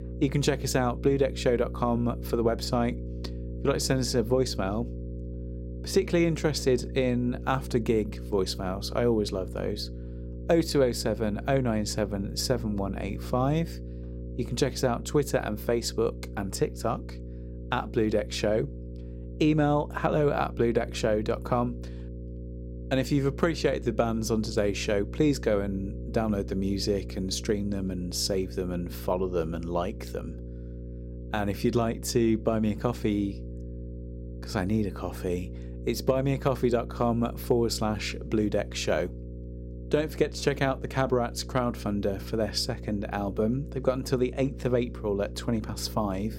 You can check us out blue deck show.com for the website. If you'd like to send us a voicemail, particularly interested in after gig voicemails, I always love those. 0207-097-7185. You can check us out Twitter and Facebook and TikTok at Blue deck Show. Email hello at blue and if you've appreciated the bands on today's show, please go and download the music and stream them and save them and follow them and like them. And if you'd like to buy me a coffee, because I need a coffee, it's buymeacoffee.com forward slash blue deck show. Don't forget to check out the Cabaret's crowdfunder for their second album. They've got until the 8th of April at 20 past